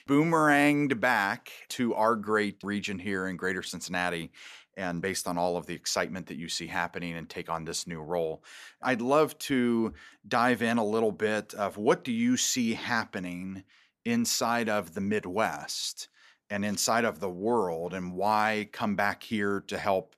boomeranged back to our great region here in greater Cincinnati. And based on all of the excitement that you see happening and take on this new role, I'd love to dive in a little bit of what do you see happening inside of the Midwest? and inside of the world and why come back here to help